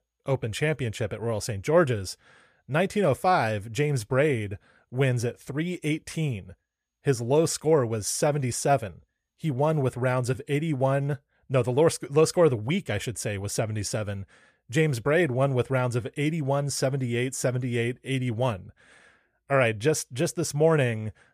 Open Championship at Royal St. George's. 1905, James Braid wins at 318. His low score was 77. He won with rounds of 81. No, the lower sc- low score of the week, I should say, was 77. James Braid won with rounds of 81, 78, 78, 81. All right. Just just this morning,